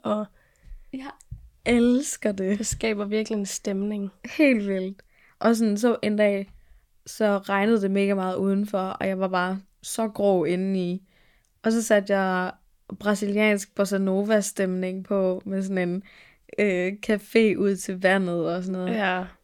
og jeg elsker det. Det skaber virkelig en stemning. Helt vildt. Og sådan, så en dag, så regnede det mega meget udenfor, og jeg var bare så grå indeni. Og så satte jeg brasiliansk bossa nova stemning på, med sådan en øh, café ud til vandet og sådan noget.